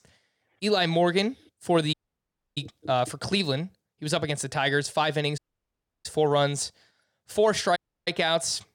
eli morgan for the uh, for cleveland he was up against the Tigers, five innings, four runs, four strikeouts.